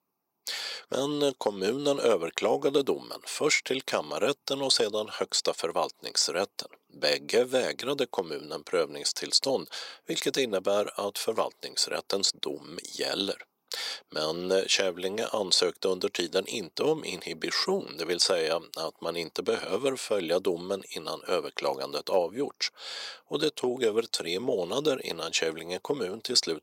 Men kommunen överklagade domen först till kammarrätten och sedan högsta förvaltningsrätten. Bägge vägrade kommunen prövningstillstånd vilket innebär att förvaltningsrättens dom gäller. Men Kävlinge ansökte under tiden inte om inhibition, det vill säga att man inte behöver följa domen innan överklagandet avgjorts. Och det tog över tre månader innan Kävlinge kommun till